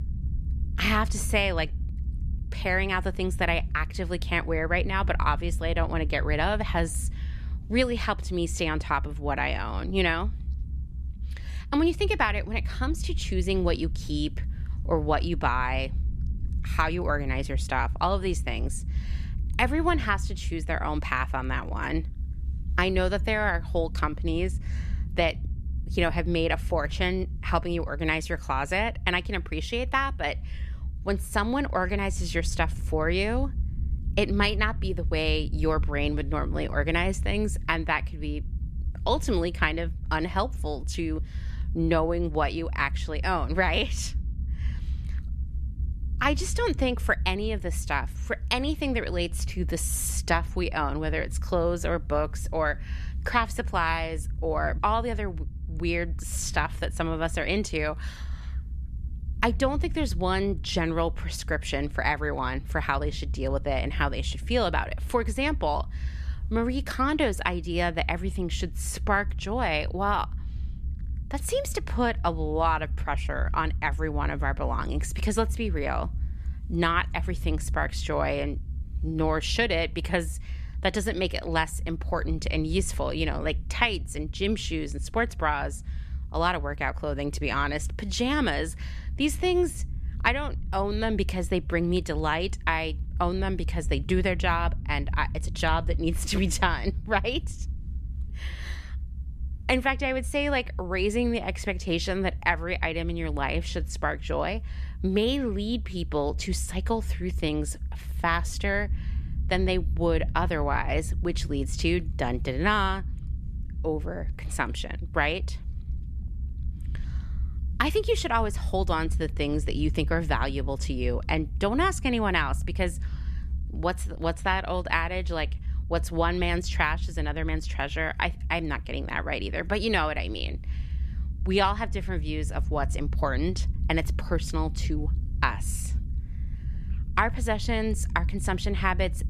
I have to say, like, pairing out the things that I actively can't wear right now, but obviously I don't want to get rid of has. Really helped me stay on top of what I own, you know? And when you think about it, when it comes to choosing what you keep or what you buy, how you organize your stuff, all of these things, everyone has to choose their own path on that one. I know that there are whole companies that, you know, have made a fortune helping you organize your closet, and I can appreciate that, but when someone organizes your stuff for you, it might not be the way your brain would normally organize things, and that could be ultimately kind of unhelpful to knowing what you actually own, right? I just don't think for any of this stuff, for anything that relates to the stuff we own, whether it's clothes or books or craft supplies or all the other w- weird stuff that some of us are into. I don't think there's one general prescription for everyone for how they should deal with it and how they should feel about it. For example, Marie Kondo's idea that everything should spark joy, well, that seems to put a lot of pressure on every one of our belongings because let's be real, not everything sparks joy and nor should it because that doesn't make it less important and useful. You know, like tights and gym shoes and sports bras a lot of workout clothing to be honest pajamas these things i don't own them because they bring me delight i own them because they do their job and I, it's a job that needs to be done right in fact i would say like raising the expectation that every item in your life should spark joy may lead people to cycle through things faster than they would otherwise which leads to over consumption right I think you should always hold on to the things that you think are valuable to you and don't ask anyone else because what's, what's that old adage like, what's one man's trash is another man's treasure? I, I'm not getting that right either, but you know what I mean. We all have different views of what's important and it's personal to us. Our possessions, our consumption habits,